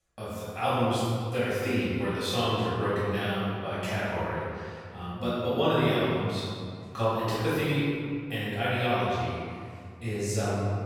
of albums that are themed where the songs are broken down by category um, but but one of the albums called antipathy and ideology is um